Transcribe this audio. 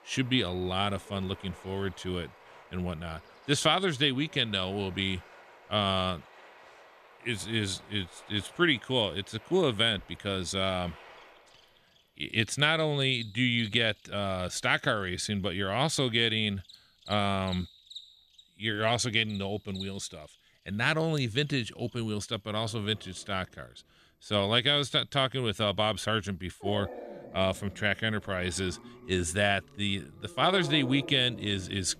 should be a lot of fun looking forward to it and whatnot. this father's day weekend, though, will be, uh, is, is, it's, it's pretty cool. it's a cool event because, um, uh, it's not only do you get, uh, stock car racing, but you're also getting, um, you're also getting the open wheel stuff, and not only vintage open wheel stuff, but also vintage stock cars. So, like I was t- talking with uh, Bob Sargent before uh, from Track Enterprises, is that the the Father's Day weekend is is